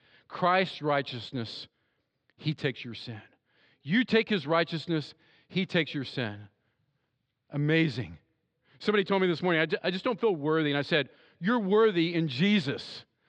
Christ's righteousness, He takes your sin. You take his righteousness, He takes your sin. Amazing. Somebody told me this morning, I just don't feel worthy. And I said, You're worthy in Jesus.